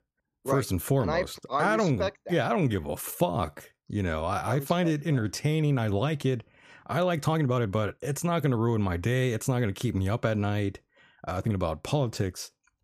first and foremost and I, I, I don't that. yeah i don't give a fuck you know i, I, I find it entertaining that. i like it i like talking about it but it's not going to ruin my day it's not going to keep me up at night uh thinking about politics